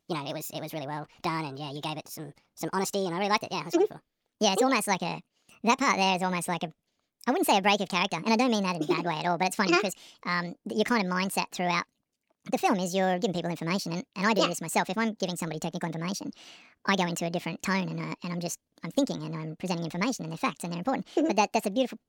you know it was it was really well done and yeah you gave it some some honesty and I really liked it yeah it was wonderful. Mm-hmm. Yeah it's Thank almost you. like a that part there is almost like a I wouldn't say a break of character and I don't mean that in a bad way at all but it's funny uh-huh. cuz um your kind of mindset throughout the film is you're giving people information and and I do yeah. this myself. If I'm giving somebody technical information, I go into a different tone, and uh, and I'm just I'm thinking, and I'm presenting information, and they're facts, and they're important. Mm-hmm. But that that's a beautiful